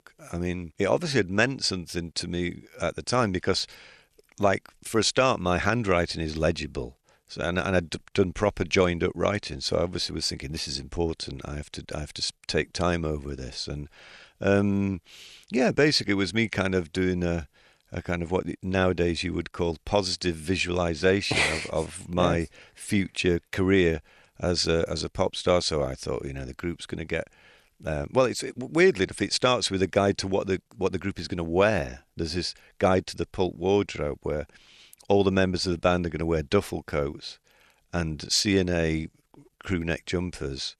I mean, it obviously had meant something to me at the time because like for a start, my handwriting is legible. And, and I'd done proper joined up writing, so I obviously was thinking this is important. I have to I have to take time over this, and um, yeah, basically it was me kind of doing a, a kind of what nowadays you would call positive visualization of, of my yes. future career as a, as a pop star. So I thought you know the group's going to get uh, well. It's weirdly if it starts with a guide to what the what the group is going to wear. There's this guide to the pulp wardrobe where all the members of the band are going to wear duffel coats and cna crew neck jumpers.